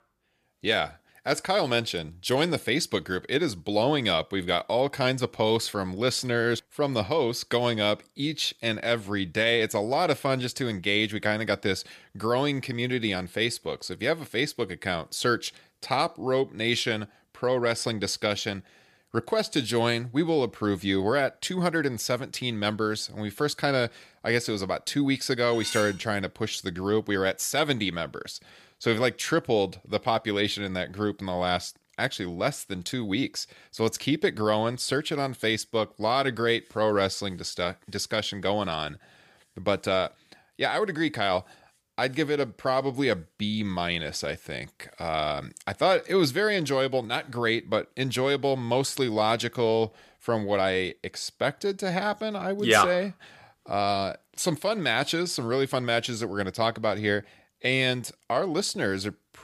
Yeah. As Kyle mentioned, join the Facebook group. It is blowing up. We've got all kinds of posts from listeners, from the hosts going up each and every day. It's a lot of fun just to engage. We kind of got this growing community on Facebook. So if you have a Facebook account, search Top Rope Nation Pro Wrestling Discussion. Request to join. We will approve you. We're at 217 members. When we first kind of, I guess it was about two weeks ago, we started trying to push the group. We were at 70 members. So we've like tripled the population in that group in the last actually less than two weeks. So let's keep it growing. Search it on Facebook. A lot of great pro wrestling dis- discussion going on. But uh, yeah, I would agree, Kyle. I'd give it a probably a B minus. I think uh, I thought it was very enjoyable. Not great, but enjoyable. Mostly logical from what I expected to happen. I would yeah. say uh, some fun matches. Some really fun matches that we're going to talk about here. And our listeners are